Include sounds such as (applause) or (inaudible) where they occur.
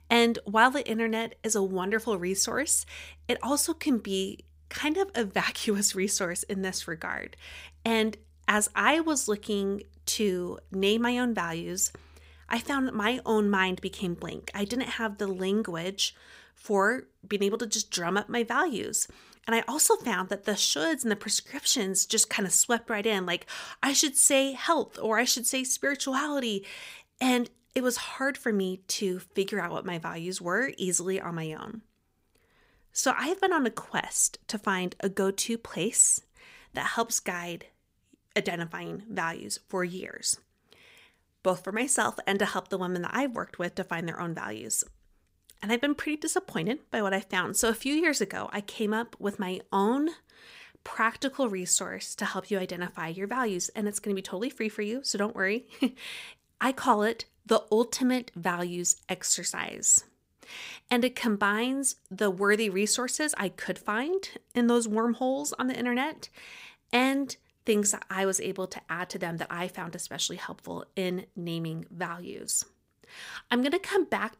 And while the internet is a wonderful resource, it also can be kind of a vacuous resource in this regard. And as I was looking to name my own values, I found that my own mind became blank. I didn't have the language for being able to just drum up my values. And I also found that the shoulds and the prescriptions just kind of swept right in like I should say health or I should say spirituality and it was hard for me to figure out what my values were easily on my own. So I've been on a quest to find a go-to place that helps guide identifying values for years both for myself and to help the women that I've worked with to find their own values. And I've been pretty disappointed by what I found. So, a few years ago, I came up with my own practical resource to help you identify your values. And it's gonna to be totally free for you, so don't worry. (laughs) I call it the ultimate values exercise. And it combines the worthy resources I could find in those wormholes on the internet and things that I was able to add to them that I found especially helpful in naming values. I'm going to come back